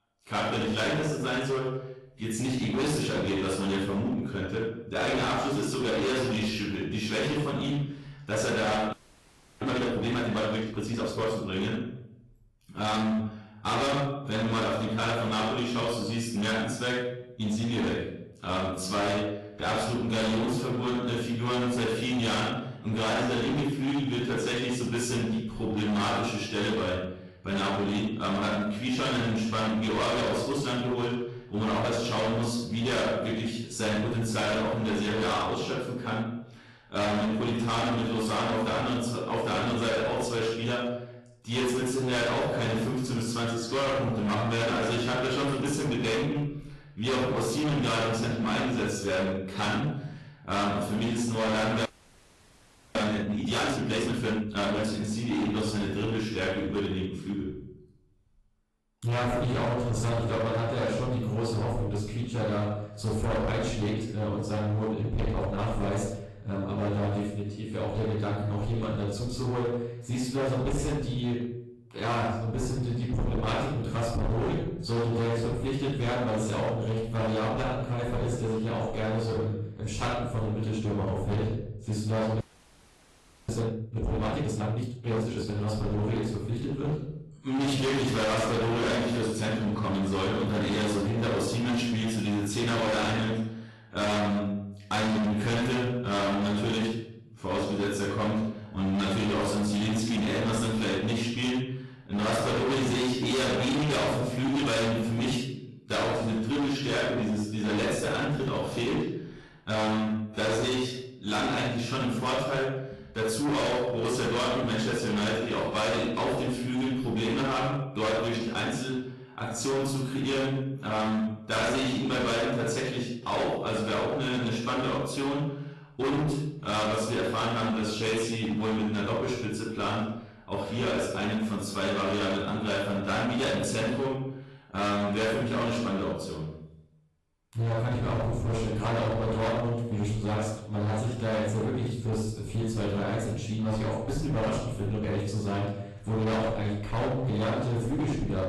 charakterlich leichteste sein soll jetzt nicht egoistisch agiert was man ja vermuten könnte der eigene Abschluss ist sogar eher so die Schw- die Schwäche von ihm dass er da immer wieder Probleme hat den Ball auch wirklich präzise aufs Tor zu bringen ähm, aber wenn du mal auf den Kader von Napoli schaust du siehst Mertens weg Insigne weg Zwei der absoluten Galionsfiguren seit vielen Jahren. Und gerade dieser linke Flügel wird tatsächlich so ein bisschen die problematische Stelle bei, bei Napoli. Man hat einen Quischer einen spannenden Georgia aus Russland geholt, wo man auch erst schauen muss, wie der wirklich sein Potenzial dann auch in der Serie A ausschöpfen kann. Mit Politano, mit Lozano auf der anderen, auf der anderen Seite auch zwei Spieler, die jetzt mit Sicherheit auch keine 15 bis 20 Scorerpunkte machen werden. Also, ich habe da schon so ein bisschen Bedenken wie auch ein siemen gerade im Zentrum eingesetzt werden kann. Und für mich ist Noah Lang da ein ideales Replacement für Lorenzo Insigne, eben doch seine Dribbelstärke über den linken Flügel. Ja, finde ich auch interessant. Ich glaube, man hat da ja schon die große Hoffnung, dass quietscher da sofort einschlägt und seinen hohen Impact auch nachweist. Aber da definitiv auch der Gedanke, noch jemanden dazuzuholen. Siehst du da so ein bisschen die... Ja, so ein bisschen die, die Problematik mit Raspadori. Sollte der jetzt verpflichtet werden, weil es ja auch ein recht variabler Angreifer ist, der sich ja auch gerne so im, im Schatten von dem Mittelstürmer aufhält? Siehst du da so ein bisschen eine Problematik, dass lang nicht realistisch ist, wenn Raspadori jetzt verpflichtet wird? Nicht wirklich, weil Raspadori eigentlich fürs Zentrum kommen soll und dann eher so hinter Osimhen Spiel so diese Zehnerrolle einnimmt, ähm, einnehmen könnte. Ähm, natürlich vorausgesetzt er kommt, und natürlich auch so ein Zielinski, und Elmers dann vielleicht nicht spielen. In Raspadori sehe ich eher weniger auf dem Flügel, weil ihm für mich da auch diese Dribbelstärke, dieses, dieser letzte Antritt auch fehlt. Ähm, da sehe ich Lang eigentlich schon im Vorteil. Dazu auch Borussia Dortmund und Manchester United, die auch beide auf den Flügeln Probleme haben, dort wirklich Einzelaktionen zu kreieren. Ähm, da sehe ich ihn bei beiden tatsächlich auch, also wäre auch eine, eine spannende Option. Und Uh, was wir erfahren haben, dass Chelsea wohl mit einer Doppelspitze plant, auch hier als einen von zwei variablen Angreifern dann wieder im Zentrum, uh, wäre für mich auch eine spannende Option. Ja, kann ich mir auch gut vorstellen. Gerade auch bei Dortmund, wie du schon sagst, man hat sich da jetzt ja wirklich fürs 4-2-3-1 entschieden. Was ich auch ein bisschen überraschend finde, um ehrlich zu sein, wo du ja auch eigentlich kaum gelernte Flügelspieler